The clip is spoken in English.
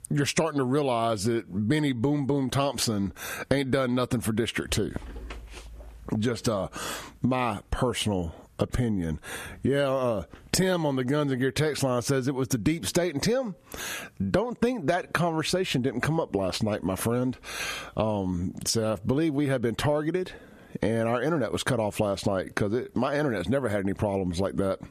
you're starting to realize that Benny Boom Boom Thompson ain't done nothing for District 2. Just uh, my personal opinion. Yeah, uh, Tim on the Guns and Gear Text line says it was the deep state. And Tim, don't think that conversation didn't come up last night, my friend um so i believe we have been targeted and our internet was cut off last night because it my internet's never had any problems like that